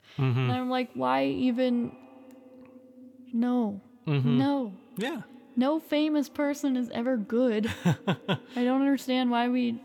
Mm-hmm. And I'm like, why even? No, mm-hmm. no. Yeah. No famous person is ever good. I don't understand why we